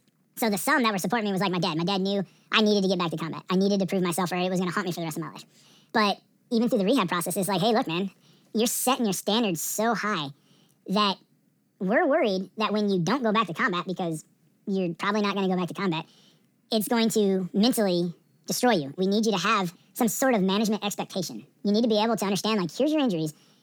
so the some that were supporting me was like my dad. My dad knew I needed to get back to combat. I needed to prove myself or it was going to haunt me for the rest of my life. But even through the rehab process, it's like, hey, look, man, you're setting your standards so high that we're worried that when you don't go back to combat because you're probably not going to go back to combat it's going to mentally destroy you. We need you to have some sort of management expectation. You need to be able to understand like here's your injuries,